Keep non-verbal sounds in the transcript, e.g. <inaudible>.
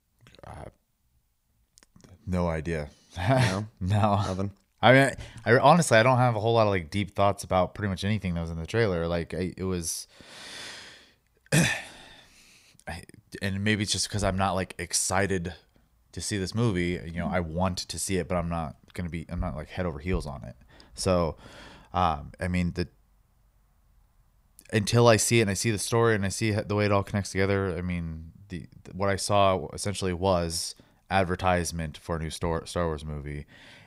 i no idea no <laughs> no nothing I mean I, I honestly I don't have a whole lot of like deep thoughts about pretty much anything that was in the trailer like I, it was <clears throat> I, and maybe it's just because I'm not like excited to see this movie you know I want to see it, but I'm not gonna be I'm not like head over heels on it so um I mean the until I see it and I see the story and I see the way it all connects together i mean the, the what I saw essentially was advertisement for a new store star Wars movie.